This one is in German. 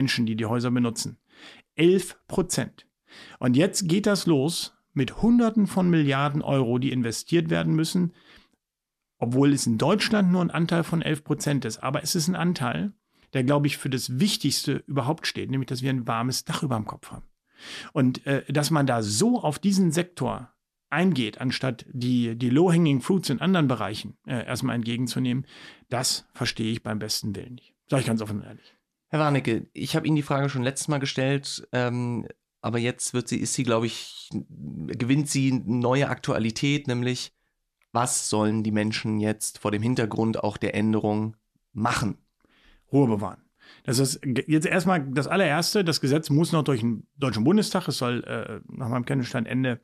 die die Häuser benutzen. 11 Prozent. Und jetzt geht das los mit Hunderten von Milliarden Euro, die investiert werden müssen, obwohl es in Deutschland nur ein Anteil von 11 Prozent ist, aber es ist ein Anteil der glaube ich für das Wichtigste überhaupt steht, nämlich dass wir ein warmes Dach über dem Kopf haben. Und äh, dass man da so auf diesen Sektor eingeht, anstatt die, die Low-Hanging Fruits in anderen Bereichen äh, erstmal entgegenzunehmen, das verstehe ich beim besten Willen nicht. Das sage ich ganz offen und ehrlich. Herr Warnecke, ich habe Ihnen die Frage schon letztes Mal gestellt, ähm, aber jetzt wird sie, ist sie, glaube ich, gewinnt sie neue Aktualität, nämlich was sollen die Menschen jetzt vor dem Hintergrund auch der Änderung machen? Ruhe bewahren. Das ist jetzt erstmal das allererste. Das Gesetz muss noch durch den deutschen Bundestag. Es soll äh, nach meinem Kenntnisstand Ende